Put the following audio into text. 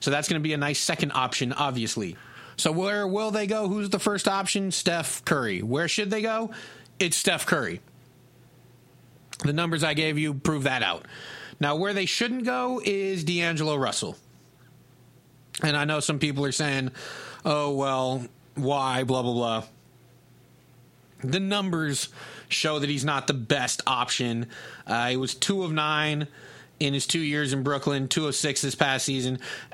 so that's going to be a nice second option, obviously. so where will they go? who's the first option, steph curry? where should they go? it's steph curry. The numbers I gave you prove that out. Now, where they shouldn't go is D'Angelo Russell, and I know some people are saying, "Oh well, why?" Blah blah blah. The numbers show that he's not the best option. Uh, he was two of nine in his two years in Brooklyn, two of six this past season.